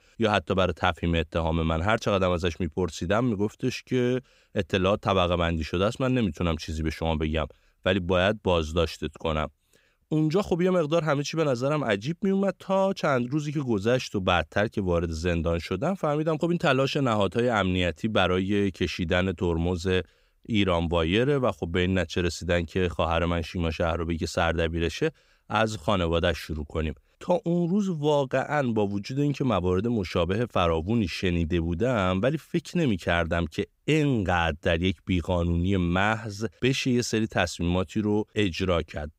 یا حتی برای تفهیم اتهام من هر چقدر ازش میپرسیدم میگفتش که اطلاعات طبقه بندی شده است من نمیتونم چیزی به شما بگم ولی باید بازداشتت کنم اونجا خب یه هم مقدار همه چی به نظرم عجیب میومد تا چند روزی که گذشت و بعدتر که وارد زندان شدم فهمیدم خب این تلاش نهادهای امنیتی برای کشیدن ترمز ایران وایره و خب به این نچه رسیدن که خواهر من شیما شهر رو بگه سردبیرشه رشه از خانواده شروع کنیم تا اون روز واقعا با وجود اینکه موارد مشابه فراونی شنیده بودم ولی فکر نمی کردم که اینقدر در یک بیقانونی محض بشه یه سری تصمیماتی رو اجرا کرد